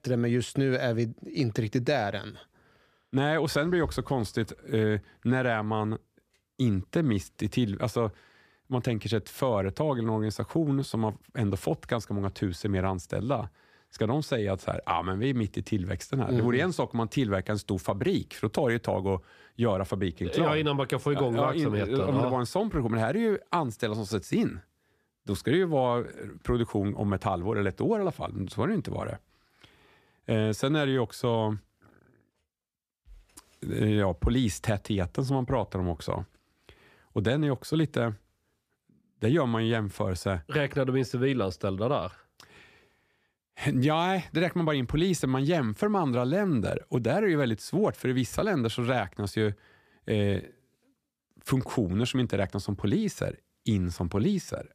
men just nu är vi inte riktigt där än. Nej, och sen blir det också konstigt eh, när är man inte mist i tillväxt. Alltså man tänker sig ett företag eller en organisation som har ändå fått ganska många tusen mer anställda. Ska de säga att så här, ah, men vi är mitt i tillväxten här? Mm. Det vore en sak om man tillverkar en stor fabrik, för då tar det ett tag att göra fabriken klar. Ja, innan man kan få igång ja, verksamheten. Ja. Om det var en sån produktion, men det här är ju anställda som sätts in. Då ska det ju vara produktion om ett halvår eller ett år i alla fall. Men så har det ju inte varit. Eh, sen är det ju också ja, polistätheten som man pratar om också. Och den är också lite, där gör man ju jämförelse. Räknar de in civilanställda där? Nej, det räknar man bara in poliser. Man jämför med andra länder och där är det ju väldigt svårt, för i vissa länder så räknas ju eh, funktioner som inte räknas som poliser in som poliser.